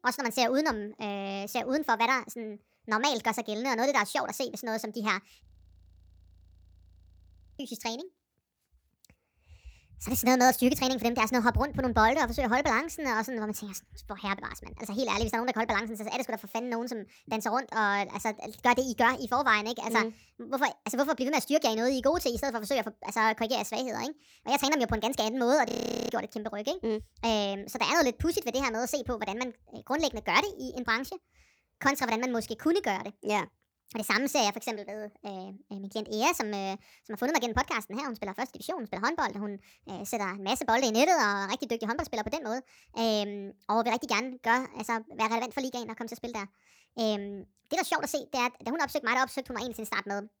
også når man ser, udenom, øh, ser uden for, hvad der sådan normalt gør sig gældende, og noget af det, der er sjovt at se, sådan noget som de her fysisk træning, så er det sådan noget med at træning for dem, det er sådan noget hop rundt på nogle bolde, og forsøge at holde balancen, og sådan, hvor man tænker sådan, hvor herre bevares man Altså helt ærligt Hvis der er nogen der kan holde balancen Så er det sgu da for fanden nogen Som danser rundt Og altså, gør det I gør i forvejen ikke? Altså, mm-hmm. hvorfor, altså hvorfor blive ved med at styrke jer i noget I er gode til I stedet for at forsøge at, for, altså, at korrigere jeres svagheder ikke? Og jeg træner dem jo på en ganske anden måde Og det virkelig gjort et kæmpe rykke mm. øh, Så der er noget lidt pudsigt ved det her med At se på hvordan man grundlæggende gør det I en branche Kontra hvordan man måske kunne gøre det yeah. Og det samme ser jeg for eksempel ved øh, øh, min klient Ea, som, øh, som har fundet mig gennem podcasten her. Hun spiller første division, hun spiller håndbold, og hun øh, sætter en masse bolde i nettet og er rigtig dygtig håndboldspiller på den måde. Øh, og vil rigtig gerne gøre, altså, være relevant for ligaen og komme til at spille der. Øh, det der er sjovt at se, det er at da hun opsøgte mig, der opsøgte hun mig egentlig til en start med,